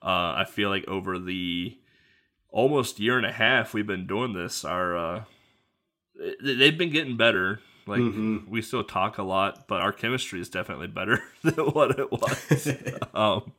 Uh, I feel like over the almost year and a half we've been doing this, our uh, They've been getting better. Like, mm-hmm. we still talk a lot, but our chemistry is definitely better than what it was. um,